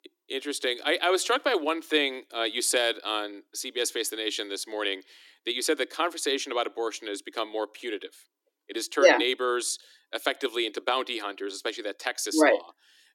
Interesting. I, I was struck by one thing uh, you said on CBS Face the Nation this morning that you said the conversation about abortion has become more punitive it has turned yeah. neighbors effectively into bounty hunters, especially that texas right. law.